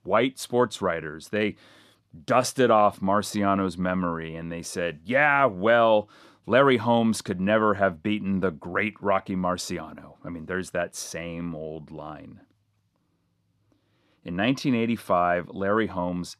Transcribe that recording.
white sports writers they Dusted off Marciano's memory, and they said, Yeah, well, Larry Holmes could never have beaten the great Rocky Marciano. I mean, there's that same old line. In 1985, Larry Holmes